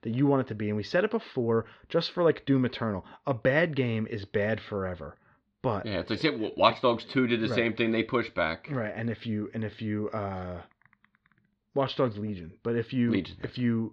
that you want it to be. And we said it before, just for like Doom Eternal. A bad game is bad forever. But Yeah, it's like it, Watch Dogs 2 did the right. same thing. They pushed back. Right. And if you and if you uh Watch Dogs Legion, but if you Legion. if you